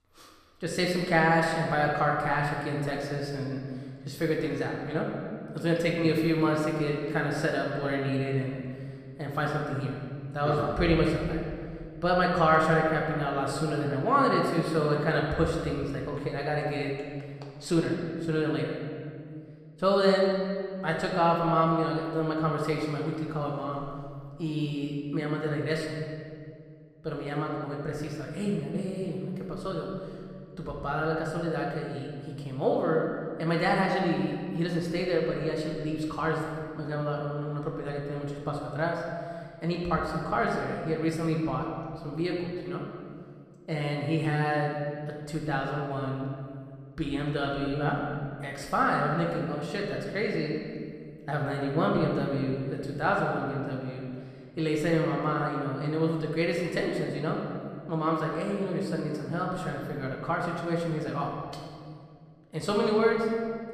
just save some cash and buy a car cash here in Texas and. Just figure things out, you know? It was going to take me a few months to get kind of set up what I needed and and find something here. That was uh-huh. pretty much the plan. But my car started crapping out a lot sooner than I wanted it to, so it kind of pushed things like, okay, I got to get it sooner, sooner than later. So then I took off, and Mom, you know, I got done my conversation. My weekly call with Mom. Y me llama de regreso. Pero me llama como bien precisa. Like, hey, mi ¿qué pasó? Yo, tu papá da la casualidad que he came over. And my dad actually—he doesn't stay there, but he actually leaves cars there. Like we have a lot, una propiedad que mucho espacio atrás, and he parks some cars there. He had recently bought some vehicles, you know, and he had a 2001 BMW huh? X5. I'm thinking, oh shit, that's crazy. I have 91 BMW, the 2001 BMW. It le same in my you know, and it was with the greatest intentions, you know. My mom's like, hey, you know, your son needs some help. He's trying to figure out a car situation. He's like, oh. In so many words,